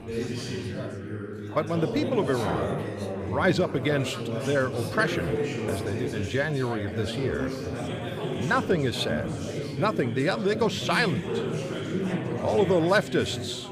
But when the people of Iran rise up against their oppression, as they did in January of this year, nothing is said. Nothing. They go silent. All of the leftists